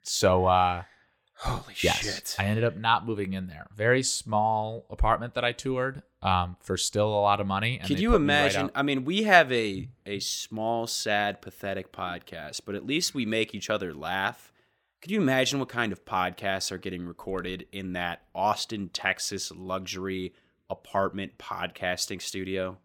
So uh holy yes. shit. I ended up not moving in there. Very small apartment that I toured um, for still a lot of money. And Could you imagine? Me right out- I mean we have a a small, sad, pathetic podcast, but at least we make each other laugh. Could you imagine what kind of podcasts are getting recorded in that Austin, Texas luxury apartment podcasting studio